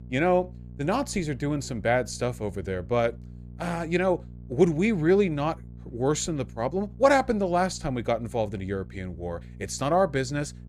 you know. The Nazis are doing some bad stuff over there, but, uh, you know, would we really not worsen the problem? What happened the last time we got involved in a European war? It's not our business.